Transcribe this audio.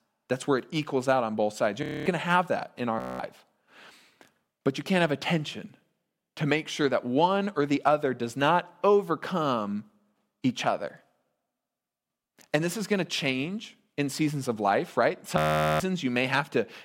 That's where it equals out on both sides. You're gonna have that in our life. But you can't have attention to make sure that one or the other does not overcome each other. And this is gonna change. In seasons of life, right? Some seasons you may have to